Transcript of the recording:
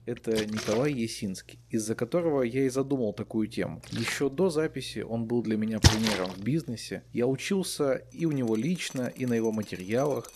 это Николай Есинский, из-за которого я и задумал такую тему. Еще до записи он был для меня примером в бизнесе. Я учился и у него лично, и на его материалах.